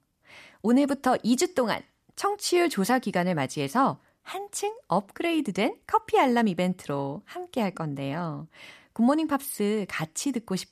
오늘부터 2주 동안 청취율 조사 기간을 맞이해서 한층 업그레이드 된 커피 알람 이벤트로 함께 할 건데요. 굿모닝팝스 같이 듣고